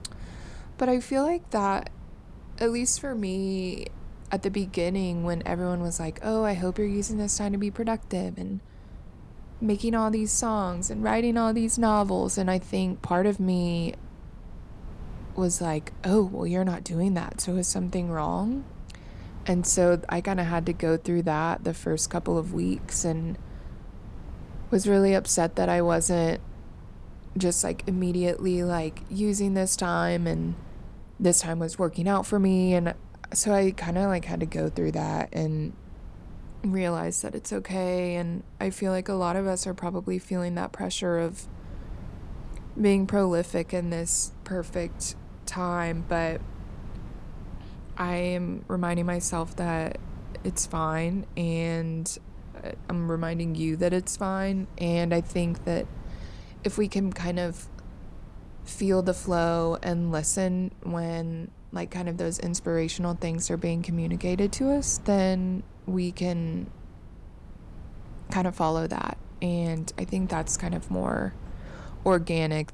But I feel like that, at least for me, at the beginning, when everyone was like, oh, I hope you're using this time to be productive and making all these songs and writing all these novels. And I think part of me was like, oh, well, you're not doing that. So is something wrong? And so I kind of had to go through that the first couple of weeks and was really upset that I wasn't just like immediately like using this time and this time was working out for me. And so I kind of like had to go through that and realize that it's okay. And I feel like a lot of us are probably feeling that pressure of being prolific in this perfect time, but. I'm reminding myself that it's fine and I'm reminding you that it's fine and I think that if we can kind of feel the flow and listen when like kind of those inspirational things are being communicated to us then we can kind of follow that and I think that's kind of more organic